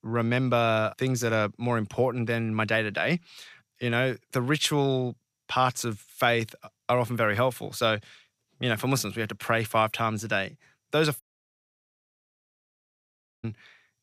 remember things that are more important than my day to day you know the ritual parts of faith are often very helpful so you know for muslims we have to pray 5 times a day those are doing